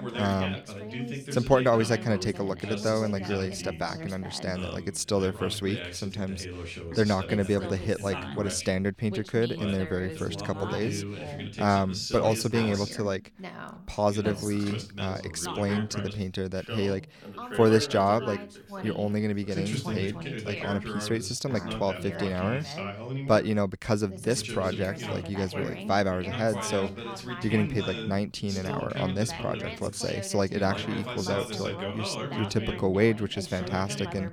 Um, it's important to always like kind of take a look at it though and like really step back and understand that like it's still their first week. Sometimes they're not going to be able to hit like what a standard painter could in their very first couple days. Um, but also being able to like positively uh, explain to the painter that hey, like for this job, like you're only going to be getting paid like on a piece rate system like 12 12.50 an hour but you know because of this project like you guys were like 5 hours ahead so you're getting paid like 19 an hour on this project let's say so like it actually equals out to like your your typical wage which is fantastic and